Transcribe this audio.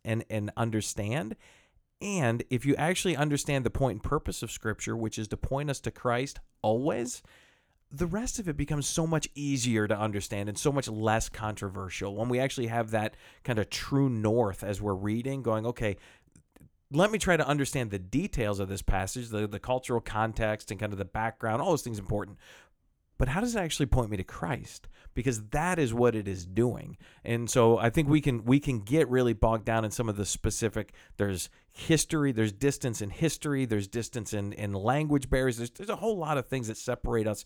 and and understand and if you actually understand the point and purpose of scripture which is to point us to christ always the rest of it becomes so much easier to understand and so much less controversial when we actually have that kind of true north as we're reading going okay let me try to understand the details of this passage the, the cultural context and kind of the background all those things important but how does it actually point me to Christ? Because that is what it is doing. And so I think we can we can get really bogged down in some of the specific. There's history. There's distance in history. There's distance in in language barriers. There's, there's a whole lot of things that separate us